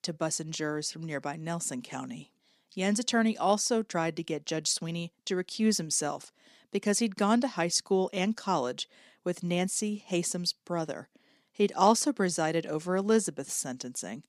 to bussing jurors from nearby Nelson County. Yen's attorney also tried to get Judge Sweeney to recuse himself because he'd gone to high school and college with Nancy Hasem's brother. He'd also presided over Elizabeth's sentencing,